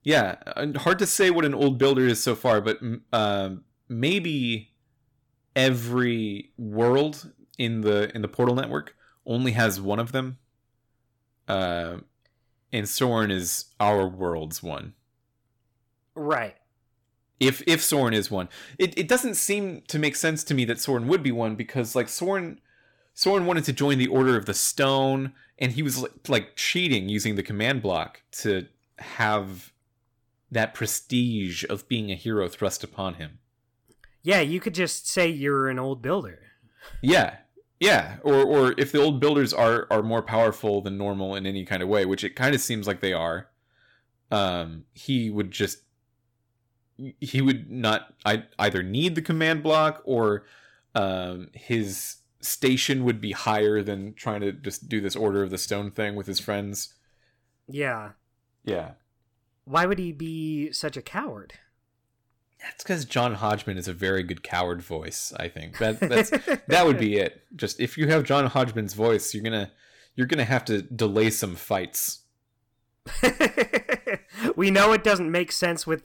Yeah. Uh, hard to say what an old builder is so far, but, m- uh, maybe every world in the, in the portal network, only has one of them uh, and Soren is our world's one right if if soren is one it it doesn't seem to make sense to me that Soren would be one because like soren soren wanted to join the order of the stone and he was like, like cheating using the command block to have that prestige of being a hero thrust upon him yeah you could just say you're an old builder yeah. Yeah, or or if the old builders are are more powerful than normal in any kind of way, which it kind of seems like they are. Um he would just he would not I either need the command block or um his station would be higher than trying to just do this order of the stone thing with his friends. Yeah. Yeah. Why would he be such a coward? That's because John Hodgman is a very good coward voice. I think that that's, that would be it. Just if you have John Hodgman's voice, you're gonna you're gonna have to delay some fights. we know it doesn't make sense with